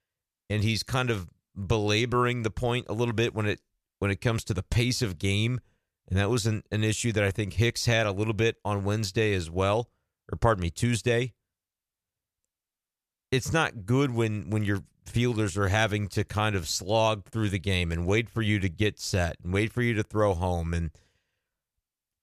and he's kind of belaboring the point a little bit when it. When it comes to the pace of game, and that was an, an issue that I think Hicks had a little bit on Wednesday as well, or pardon me, Tuesday. It's not good when, when your fielders are having to kind of slog through the game and wait for you to get set and wait for you to throw home. And